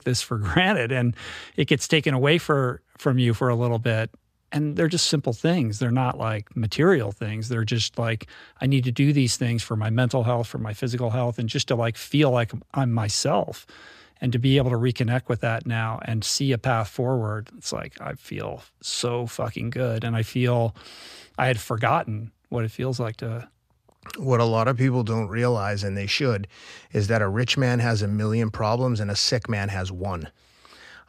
this for granted, and it gets taken away for from you for a little bit, and they're just simple things they're not like material things they're just like I need to do these things for my mental health for my physical health, and just to like feel like I'm myself and to be able to reconnect with that now and see a path forward it's like I feel so fucking good, and I feel I had forgotten what it feels like to what a lot of people don't realize, and they should, is that a rich man has a million problems, and a sick man has one.